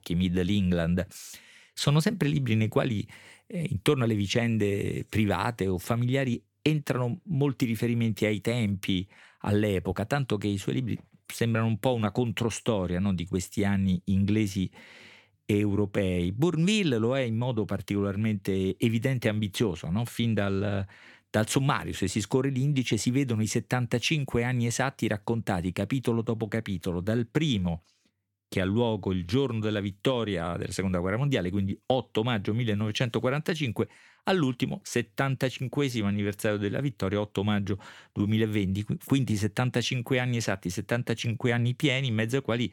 Middle England. Sono sempre libri nei quali, eh, intorno alle vicende private o familiari, Entrano molti riferimenti ai tempi, all'epoca, tanto che i suoi libri sembrano un po' una controstoria di questi anni inglesi e europei. Bourneville lo è in modo particolarmente evidente e ambizioso. Fin dal dal sommario, se si scorre l'indice, si vedono i 75 anni esatti raccontati, capitolo dopo capitolo, dal primo che ha luogo il giorno della vittoria della seconda guerra mondiale, quindi 8 maggio 1945, all'ultimo 75 anniversario della vittoria, 8 maggio 2020, quindi 75 anni esatti, 75 anni pieni, in mezzo ai quali